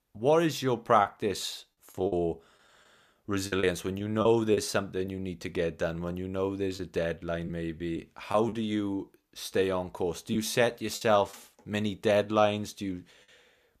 What is your practice for resilience when you know there's something you need to get done when you know there's a deadline? Maybe how do you Stay on course. Do you set yourself many deadlines? Do you